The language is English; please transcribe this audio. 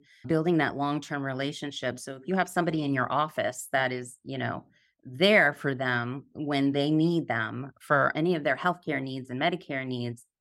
building that long term relationship. So if you have somebody in your office that is, you know, there for them when they need them for any of their healthcare needs and Medicare needs,